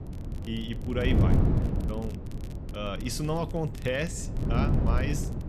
e, e por aí vai. Né? Então uh, isso não acontece, tá mas